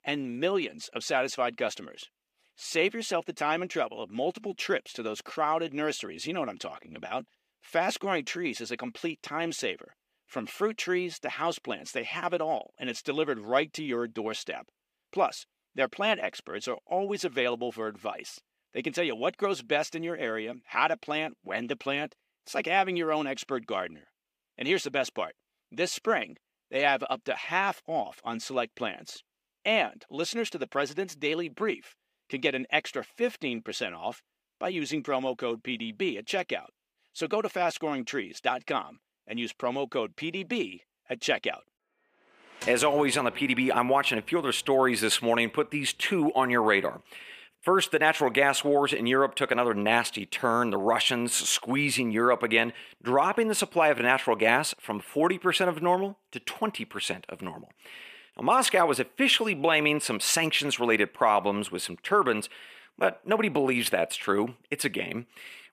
And millions of satisfied customers. Save yourself the time and trouble of multiple trips to those crowded nurseries. You know what I'm talking about. Fast growing trees is a complete time saver. From fruit trees to houseplants, they have it all, and it's delivered right to your doorstep. Plus, their plant experts are always available for advice. They can tell you what grows best in your area, how to plant, when to plant. It's like having your own expert gardener. And here's the best part this spring, they have up to half off on select plants. And listeners to the President's Daily Brief can get an extra 15% off by using promo code PDB at checkout. So go to fastgrowingtrees.com and use promo code PDB at checkout. As always on the PDB, I'm watching a few other stories this morning. Put these two on your radar. First, the natural gas wars in Europe took another nasty turn. The Russians squeezing Europe again, dropping the supply of natural gas from 40% of normal to 20% of normal. Now, Moscow is officially blaming some sanctions-related problems with some turbines, but nobody believes that's true. It's a game.